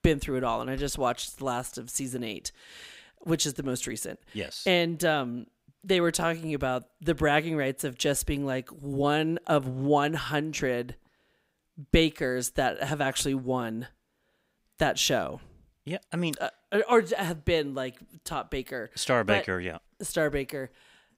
been through it all and i just watched the last of season 8 which is the most recent yes and um they were talking about the bragging rights of just being like one of 100 Bakers that have actually won that show, yeah. I mean, uh, or have been like top baker, star baker, yeah, star baker.